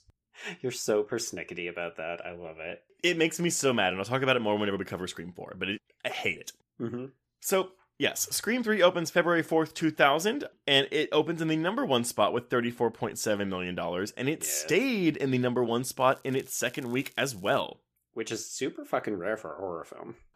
You're so persnickety about that. I love it. It makes me so mad, and I'll talk about it more whenever we cover Scream 4, but it, I hate it. Mm hmm. So yes scream 3 opens february 4th 2000 and it opens in the number one spot with $34.7 million and it yes. stayed in the number one spot in its second week as well which is super fucking rare for a horror film